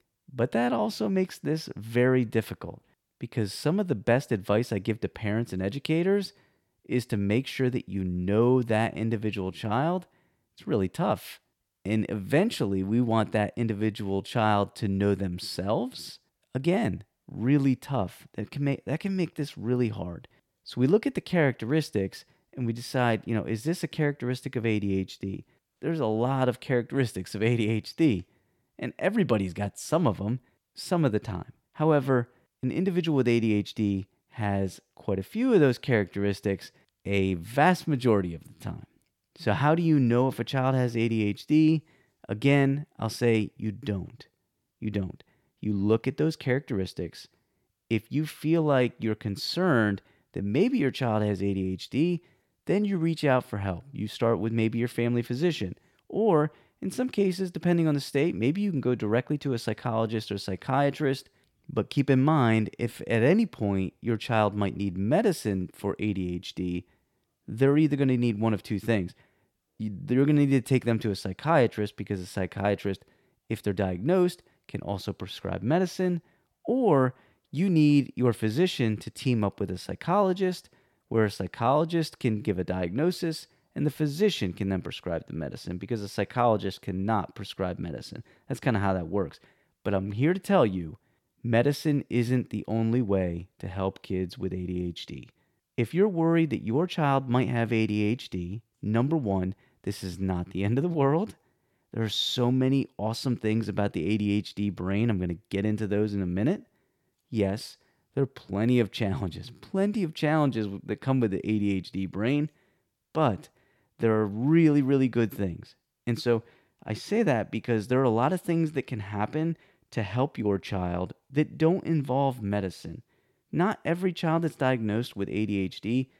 But that also makes this very difficult because some of the best advice I give to parents and educators is to make sure that you know that individual child. It's really tough. And eventually, we want that individual child to know themselves. Again, really tough. That can make, that can make this really hard. So we look at the characteristics and we decide, you know, is this a characteristic of ADHD? There's a lot of characteristics of ADHD. And everybody's got some of them, some of the time. However, an individual with ADHD has quite a few of those characteristics, a vast majority of the time. So, how do you know if a child has ADHD? Again, I'll say you don't. You don't. You look at those characteristics. If you feel like you're concerned that maybe your child has ADHD, then you reach out for help. You start with maybe your family physician or in some cases, depending on the state, maybe you can go directly to a psychologist or a psychiatrist. But keep in mind, if at any point your child might need medicine for ADHD, they're either gonna need one of two things. You're gonna need to take them to a psychiatrist because a psychiatrist, if they're diagnosed, can also prescribe medicine. Or you need your physician to team up with a psychologist where a psychologist can give a diagnosis and the physician can then prescribe the medicine because a psychologist cannot prescribe medicine. That's kind of how that works. But I'm here to tell you medicine isn't the only way to help kids with ADHD. If you're worried that your child might have ADHD, number 1, this is not the end of the world. There are so many awesome things about the ADHD brain. I'm going to get into those in a minute. Yes, there are plenty of challenges. Plenty of challenges that come with the ADHD brain, but there are really really good things. And so I say that because there are a lot of things that can happen to help your child that don't involve medicine. Not every child that's diagnosed with ADHD